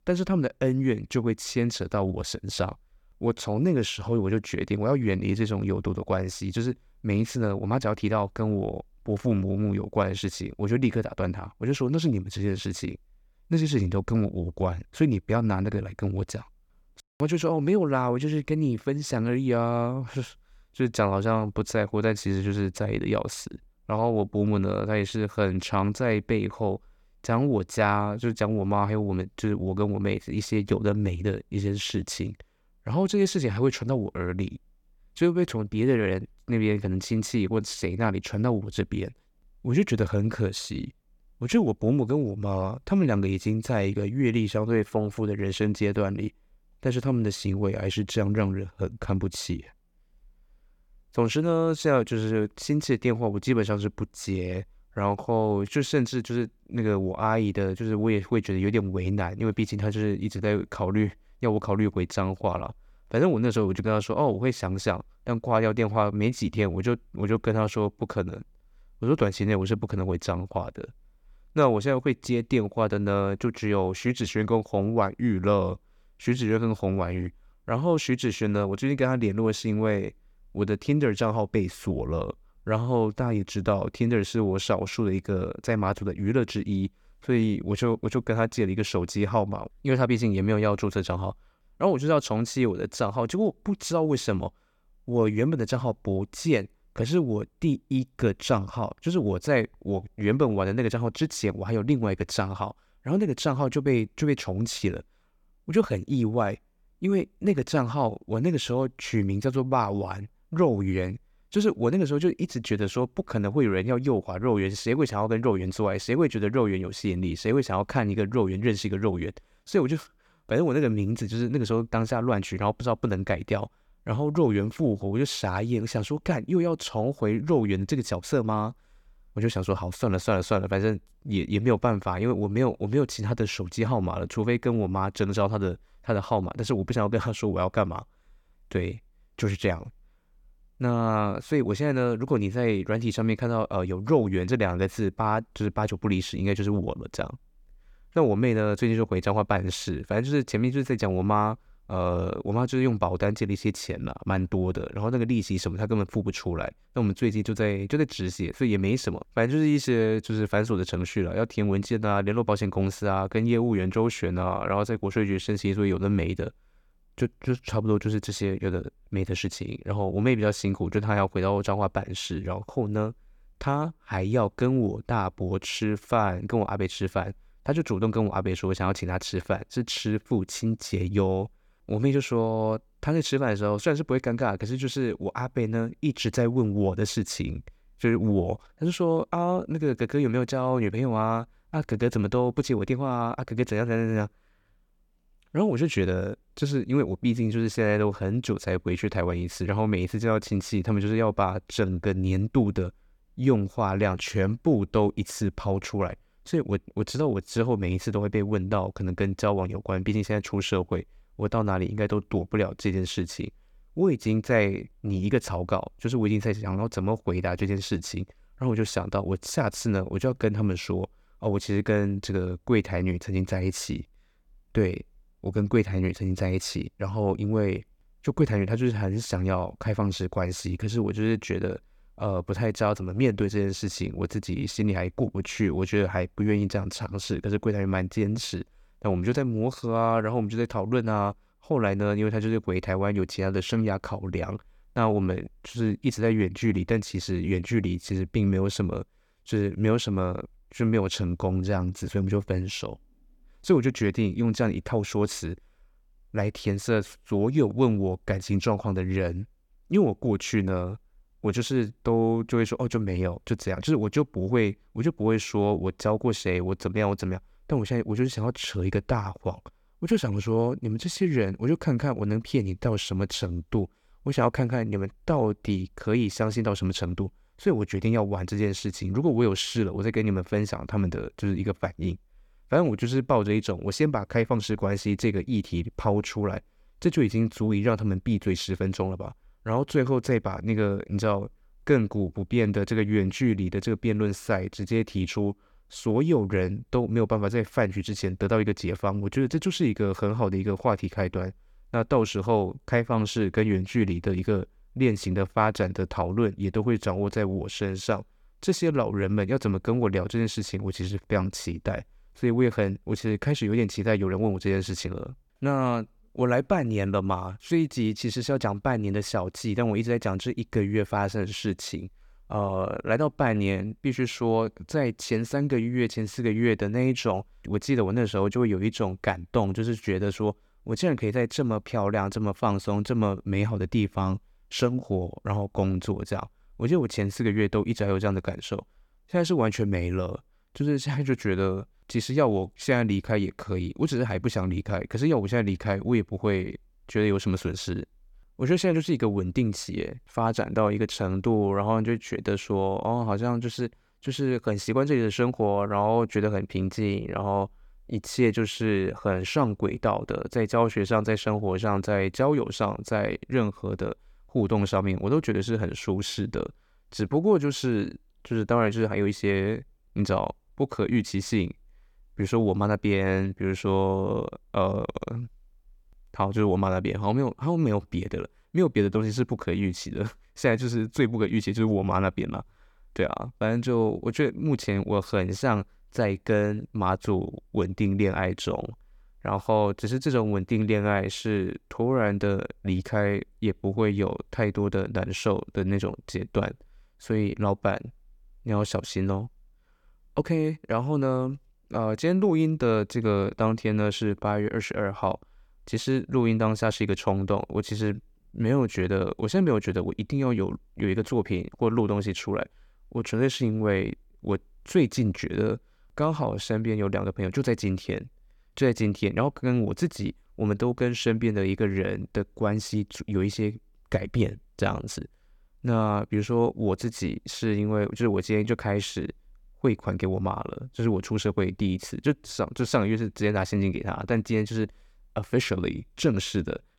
但是他们的恩怨就会牵扯到我身上。我从那个时候我就决定，我要远离这种有毒的关系。就是每一次呢，我妈只要提到跟我伯父、伯母有关的事情，我就立刻打断她，我就说那是你们之间的事情，那些事情都跟我无关。所以你不要拿那个来跟我讲。我就说哦没有啦，我就是跟你分享而已啊，就是讲好像不在乎，但其实就是在意的要死。然后我伯母呢，她也是很常在背后。讲我家就是讲我妈，还有我们就是我跟我妹一些有的没的一些事情，然后这些事情还会传到我耳里，就会被从别的人那边可能亲戚或谁那里传到我这边，我就觉得很可惜。我觉得我伯母跟我妈他们两个已经在一个阅历相对丰富的人生阶段里，但是他们的行为还是这样让人很看不起。总之呢，现在就是亲戚的电话我基本上是不接。然后就甚至就是那个我阿姨的，就是我也会觉得有点为难，因为毕竟她就是一直在考虑要我考虑回脏话了。反正我那时候我就跟她说，哦，我会想想。但挂掉电话没几天，我就我就跟她说不可能。我说短期内我是不可能回脏话的。那我现在会接电话的呢，就只有徐子轩跟洪婉玉了。徐子轩跟洪婉玉。然后徐子轩呢，我最近跟他联络是因为我的 Tinder 账号被锁了。然后大家也知道，Tinder 是我少数的一个在马祖的娱乐之一，所以我就我就跟他借了一个手机号码，因为他毕竟也没有要注册账号。然后我就要重启我的账号，结果我不知道为什么我原本的账号不见，可是我第一个账号，就是我在我原本玩的那个账号之前，我还有另外一个账号，然后那个账号就被就被重启了，我就很意外，因为那个账号我那个时候取名叫做“霸玩肉圆”肉圆。就是我那个时候就一直觉得说不可能会有人要诱滑肉圆，谁会想要跟肉圆做爱？谁会觉得肉圆有吸引力？谁会想要看一个肉圆认识一个肉圆？所以我就反正我那个名字就是那个时候当下乱取，然后不知道不能改掉。然后肉圆复活，我就傻眼，我想说干又要重回肉圆的这个角色吗？我就想说好算了算了算了，反正也也没有办法，因为我没有我没有其他的手机号码了，除非跟我妈征召她的她的号码，但是我不想要跟她说我要干嘛。对，就是这样。那所以，我现在呢，如果你在软体上面看到呃有肉圆这两个字，八就是八九不离十，应该就是我了这样。那我妹呢，最近就回彰化办事，反正就是前面就是在讲我妈，呃，我妈就是用保单借了一些钱啦、啊，蛮多的，然后那个利息什么她根本付不出来。那我们最近就在就在止血，所以也没什么，反正就是一些就是繁琐的程序了，要填文件呐、啊，联络保险公司啊，跟业务员周旋啊，然后在国税局申请，所有的没的。就就差不多就是这些有的没的事情，然后我妹比较辛苦，就她要回到彰化办事，然后呢，她还要跟我大伯吃饭，跟我阿伯吃饭，她就主动跟我阿伯说我想要请她吃饭，是吃父亲节哟。我妹就说她在吃饭的时候，虽然是不会尴尬，可是就是我阿伯呢一直在问我的事情，就是我，他就说啊那个哥哥有没有交女朋友啊？啊哥哥怎么都不接我电话啊？啊哥哥怎样怎样怎样？然后我就觉得。就是因为我毕竟就是现在都很久才回去台湾一次，然后每一次见到亲戚，他们就是要把整个年度的用化量全部都一次抛出来，所以我我知道我之后每一次都会被问到，可能跟交往有关。毕竟现在出社会，我到哪里应该都躲不了这件事情。我已经在拟一个草稿，就是我已经在想，然后怎么回答这件事情。然后我就想到，我下次呢，我就要跟他们说哦，我其实跟这个柜台女曾经在一起，对。我跟柜台女曾经在一起，然后因为就柜台女她就是很想要开放式关系，可是我就是觉得呃不太知道怎么面对这件事情，我自己心里还过不去，我觉得还不愿意这样尝试。可是柜台女蛮坚持，那我们就在磨合啊，然后我们就在讨论啊。后来呢，因为她就是回台湾有其他的生涯考量，那我们就是一直在远距离，但其实远距离其实并没有什么，就是没有什么，就没有成功这样子，所以我们就分手。所以我就决定用这样一套说辞来填色所有问我感情状况的人，因为我过去呢，我就是都就会说哦就没有，就这样，就是我就不会，我就不会说我教过谁，我怎么样，我怎么样。但我现在我就是想要扯一个大谎，我就想说你们这些人，我就看看我能骗你到什么程度，我想要看看你们到底可以相信到什么程度。所以我决定要玩这件事情。如果我有事了，我再跟你们分享他们的就是一个反应。反正我就是抱着一种，我先把开放式关系这个议题抛出来，这就已经足以让他们闭嘴十分钟了吧。然后最后再把那个你知道亘古不变的这个远距离的这个辩论赛直接提出，所有人都没有办法在饭局之前得到一个解方。我觉得这就是一个很好的一个话题开端。那到时候开放式跟远距离的一个恋情的发展的讨论也都会掌握在我身上。这些老人们要怎么跟我聊这件事情，我其实非常期待。所以我也很，我其实开始有点期待有人问我这件事情了。那我来半年了嘛，这一集其实是要讲半年的小记，但我一直在讲这一个月发生的事情。呃，来到半年，必须说在前三个月、前四个月的那一种，我记得我那时候就会有一种感动，就是觉得说我竟然可以在这么漂亮、这么放松、这么美好的地方生活，然后工作这样。我记得我前四个月都一直还有这样的感受，现在是完全没了。就是现在就觉得，其实要我现在离开也可以，我只是还不想离开。可是要我现在离开，我也不会觉得有什么损失。我觉得现在就是一个稳定期，发展到一个程度，然后就觉得说，哦，好像就是就是很习惯这里的生活，然后觉得很平静，然后一切就是很上轨道的，在教学上，在生活上，在交友上，在任何的互动上面，我都觉得是很舒适的。只不过就是就是当然就是还有一些，你知道。不可预期性，比如说我妈那边，比如说呃，好，就是我妈那边，好没有，好没有别的了，没有别的东西是不可预期的。现在就是最不可预期就是我妈那边嘛。对啊，反正就我觉得目前我很像在跟马祖稳定恋爱中，然后只是这种稳定恋爱是突然的离开也不会有太多的难受的那种阶段，所以老板你要小心哦。OK，然后呢？呃，今天录音的这个当天呢是八月二十二号。其实录音当下是一个冲动，我其实没有觉得，我现在没有觉得我一定要有有一个作品或录东西出来。我纯粹是因为我最近觉得刚好身边有两个朋友就在今天，就在今天，然后跟我自己，我们都跟身边的一个人的关系有一些改变这样子。那比如说我自己是因为，就是我今天就开始。汇款给我妈了，这、就是我出社会第一次，就上就上个月是直接拿现金给她，但今天就是 officially 正式的